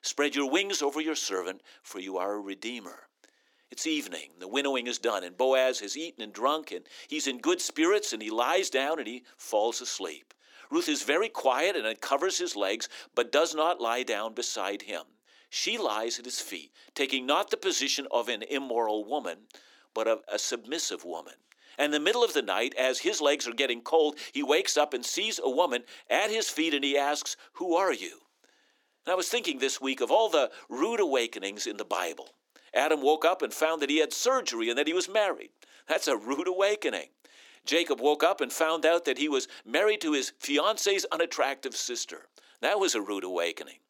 Spread your wings over your servant, for you are a redeemer. It's evening, the winnowing is done, and Boaz has eaten and drunk, and he's in good spirits, and he lies down and he falls asleep. Ruth is very quiet and uncovers his legs, but does not lie down beside him. She lies at his feet, taking not the position of an immoral woman, but of a submissive woman. And in the middle of the night, as his legs are getting cold, he wakes up and sees a woman at his feet and he asks, Who are you? And I was thinking this week of all the rude awakenings in the Bible. Adam woke up and found that he had surgery and that he was married. That's a rude awakening. Jacob woke up and found out that he was married to his fiance's unattractive sister. That was a rude awakening.